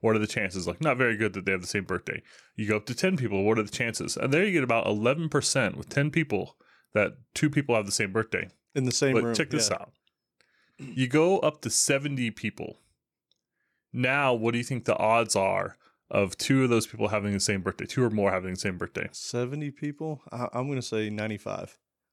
What are the chances? Like not very good that they have the same birthday. You go up to ten people. What are the chances? And there you get about 11 percent with ten people that two people have the same birthday in the same but room. Check this yeah. out. You go up to 70 people. Now what do you think the odds are? of two of those people having the same birthday two or more having the same birthday 70 people I- i'm going to say